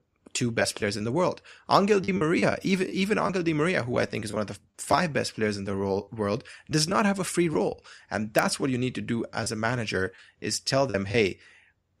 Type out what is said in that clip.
Two best players in the world, Angel Di Maria. Even even Angel Di Maria, who I think is one of the five best players in the role, world, does not have a free role. And that's what you need to do as a manager: is tell them, "Hey,